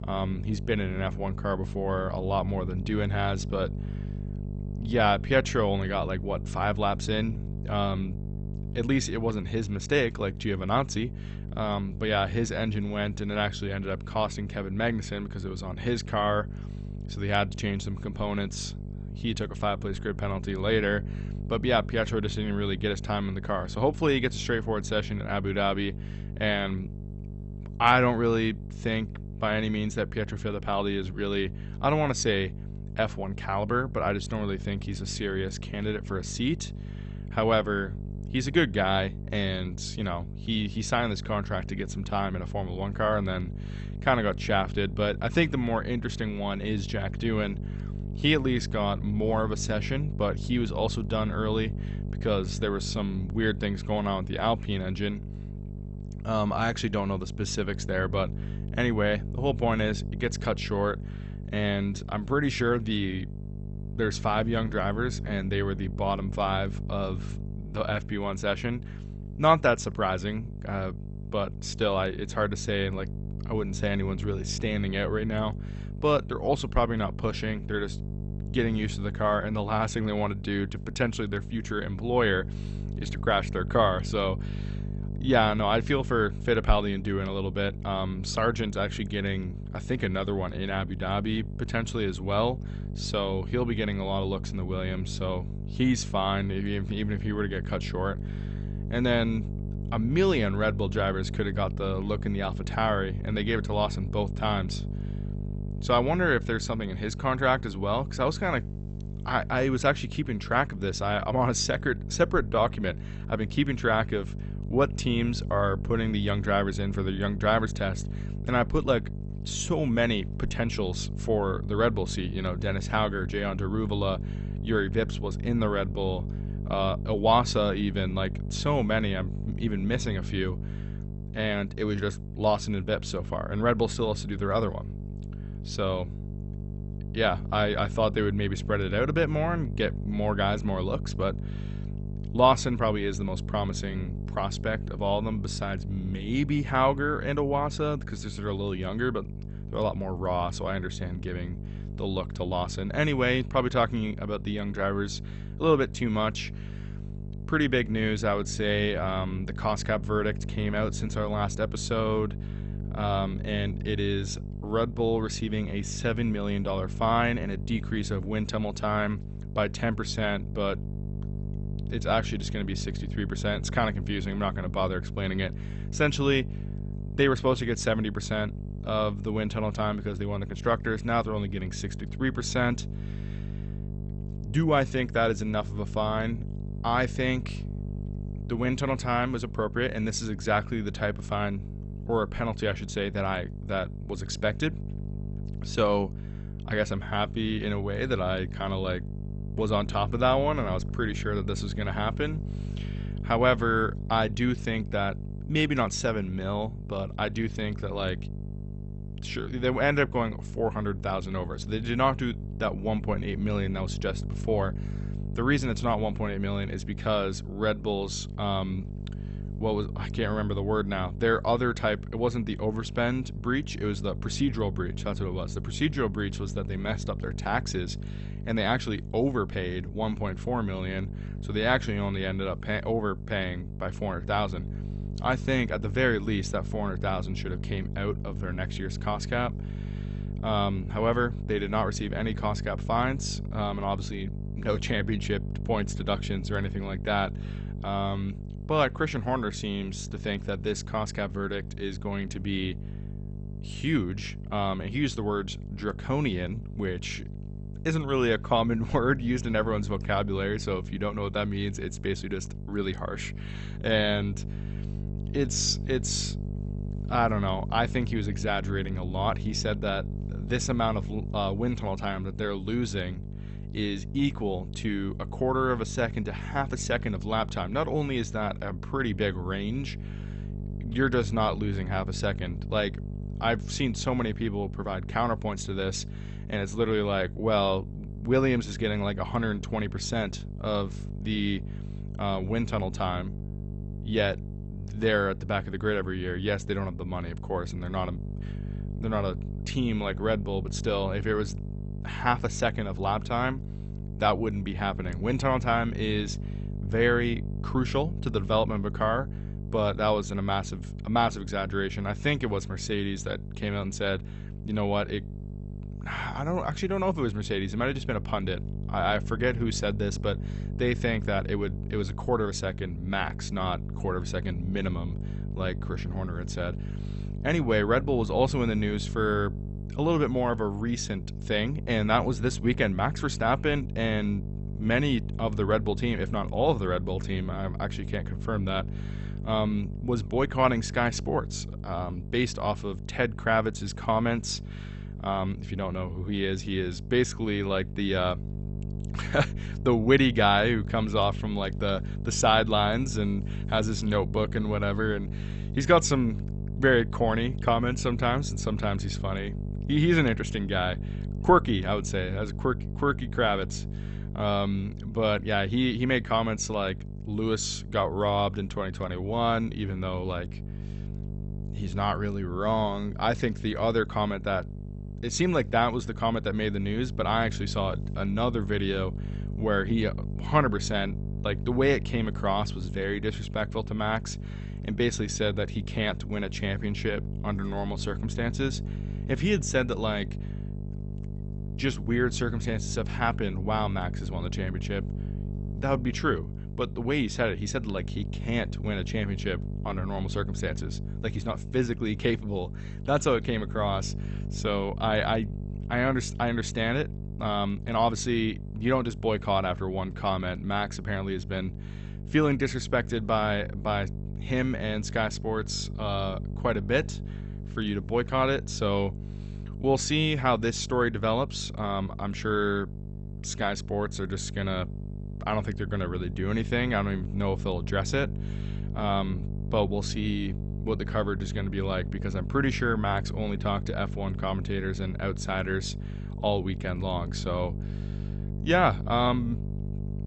Um, he's been in an F1 car before, a lot more than Duan has. But yeah, Pietro only got like what five laps in. um, At least it wasn't his mistake, like Giovinazzi. Um, But yeah, his engine went, and it actually ended up costing Kevin Magnussen because it was on his car, so they had to change some components. He took a five-place grid penalty later. But yeah, Pietro just didn't really get his time in the car. So hopefully he gets a straightforward session in Abu Dhabi, and I don't really think. By any means that Pietro Filippaldi is really... I don't want to say F1 caliber. But I just don't really think he's a serious candidate for a seat. However, he's a good guy. And, you know, he, he signed this contract to get some time in a Formula 1 car. And then kind of got shafted. But I think the more interesting one is Jack Doohan. He at least got more of a session. But he was also done early. Because there was some weird things going on with the Alpine engine. Um, I actually don't know the specifics there. But... Anyway, the whole point is it gets cut short and I'm pretty sure the there's five young drivers and they were the bottom five of the FP1 session. Not that surprising, uh, but still I it's hard to say and like I wouldn't say anyone's really standing out right now. But they're also probably not pushing. They're just getting used to the car and the last thing they want to do to potentially their future employer is to crash their car. So yeah, no, I feel for Fittipaldi and doing a little bit. Um, Sargent's actually getting, I think, another one in Abu Dhabi potentially as well. So he'll be getting a lot of looks in the Williams. So he's fine, if he, even if he were to get cut short. And then a million Red Bull drivers could have got the look in the AlphaTauri, and they gave it to Lawson both times. So I wonder if there's something in his contract as well. Because I was kind of, I I was actually keeping track of this. I, I'm on a separate separate document. I've been keeping track of. What teams are putting the young drivers in for their young drivers test? And I put like so many potentials for the Red Bull seat, you know, Dennis Hauger, Jayon Daruvala, Yuri Vips was in the Red Bull, uh Iwasa even, like so many, I'm even missing a few. And it was just Lawson and Vips so far. And Red Bull still has to do their other one. So yeah, I, I thought they would maybe spread it out a bit more and get more guys, more looks, but Lawson probably is the most promising prospect of all of them, besides maybe Hauger and Owasa, because they're sort of a little younger, but they're a lot more raw. So I understand giving the look to Lawson. Anyway, probably talking about the young drivers a little bit too much. Pretty big news, I would say. Um, the cost cap verdict came out since our last episode, um, and it is Red Bull receiving a seven million dollar fine and a decrease of wind tunnel time by ten percent, but it's actually just going to be 63% it's kind of confusing i'm not going to bother explaining it essentially they were supposed to get 70% of the wind tunnel time because they won the constructors now they're only getting 63% do i think that is enough of a fine i think the wind tunnel time was appropriate and this is exactly the type of fine or a penalty i should say that i that was expected so i guess i'm happy in a way that i kind of like was on top of that one, and I was pretty sure that this was going to happen. However, I do think that maybe not 7 mil, but I do think that, like, sure, they ended up going 400,000 over. So they did not do that 1.8 million that was suggested before. The reason it's not 1.8 million is because Red Bull's, um, what was i can't remember the word now their other type it wasn't the overspend breach it was the procedural breach that's what it was the procedural breach was that they messed up their taxes and they actually overpaid 1.4 million so they actually only ended up pay, overpaying by 400000 i think at the very least that 400000 should have came out of their next year's cost cap um, however they did not receive any cost cap fines um, and obviously no championship points deductions or anything like that um, but Christian Horner seems to think that this cost cap verdict is going to be huge, um, and he used the words draconian, which isn't really a common word used in everyone's vocabulary. So if you don't know what that means, it's basically just really harsh, and it's it's I don't know. I think he was exaggerating a lot. He said that this amount of uh, wind tunnel time that they're losing is equal to a quarter of a second to half a second of lap time not only is that a pretty big range you're just not losing half a second like i've seen so many people provide counterpoints to this and it's literally like well williams is getting like 120% of the uh, wind tunnel time yet they're at the back of the grid every year yes they don't have the money of course and they're not a they're not a team like red bull but still if it was half a second of lap time, that wouldn't be happening. Wind tunnel time is very crucial to the development of a car, but that was in a massive a massive exaggeration. I think it was Mercedes that came out and said, you know what, it I don't actually don't know if it was Mercedes. It might have just been a pundit. I, I forget who said this, but they think that it would it was a quarter of a second max, not quarter of a second minimum, like Christian Horner had said. Anyway, Red Bull was also in the news for a little bit more of a recent thing And that was this weekend Max Verstappen and many of the Red Bull team If not all of the Red Bull team I actually can't confirm that um, Was boycotting Sky Sports um, Based off of Ted Kravitz's comments um, If you don't know who he is He is basically like the uh, The witty guy Who comes off from like the, the sidelines And has his notebook and whatever And he's got some Very corny comments sometimes And sometimes he's funny he's an interesting guy quirky i would say has a quirky, quirky kravitz um, but yeah he, he made comments like lewis got robbed in 2021 even though like he's not really wrong i think the other comment that it seemed like that was the comment that made the news but i actually saw another video where he 100% like the way it came across was very disrespectful to max and basically said that he can't win a championship under normal circumstances if he had said that like just weird circumstances have happened while Max has won the championship, that would be true. But the way he said it, he said that like he can't win a championship under normal circumstances. Like he's not physically capable. That's how it came across. So I I, I, under, I understand it. Um, and obviously, you don't just boycott after one comment. Max apparently has been feeling disrespected by by him and Sky Sports uh, quite a bit. For you to boycott it. So we'll see how this story develops. Um, I'm sure Sky Sports are just going to. I don't think they're going to really do anything. I don't even know if they'll address it. Um, but we'll see what the coverage is going to be like. Because I'm pretty sure Max only talked to F1 commentators. And outsiders all weekend long. So yeah. Um,